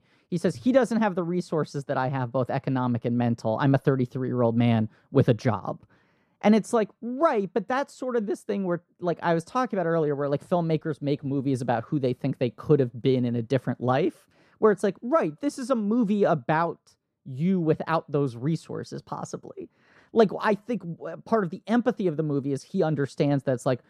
He says he doesn't have the resources that I have, both economic and mental. I'm a 33 year old man with a job, and it's like, right? But that's sort of this thing where, like, I was talking about earlier, where like filmmakers make movies about who they think they could have been in a different life. Where it's like, right? This is a movie about you without those resources possibly like i think part of the empathy of the movie is he understands that it's like